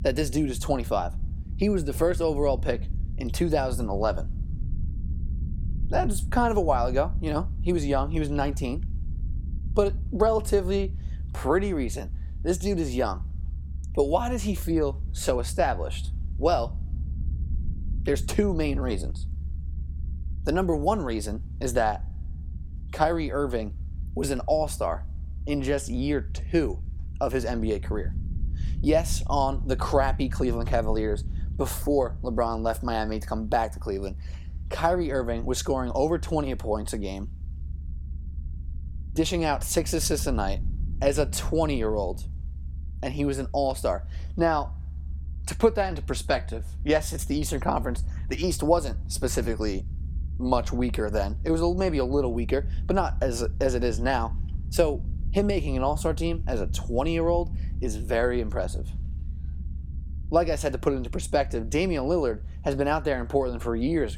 that this dude is 25. He was the first overall pick in 2011. That's kind of a while ago, you know? He was young, he was 19. But relatively pretty recent. This dude is young. But why does he feel so established? Well, there's two main reasons. The number one reason is that Kyrie Irving was an all star in just year two of his NBA career. Yes, on the crappy Cleveland Cavaliers before LeBron left Miami to come back to Cleveland, Kyrie Irving was scoring over 20 points a game, dishing out six assists a night as a 20 year old, and he was an all star. Now, to put that into perspective, yes, it's the Eastern Conference. The East wasn't specifically much weaker then. It was a little, maybe a little weaker, but not as, as it is now. So, him making an all star team as a 20 year old is very impressive. Like I said, to put it into perspective, Damian Lillard has been out there in Portland for years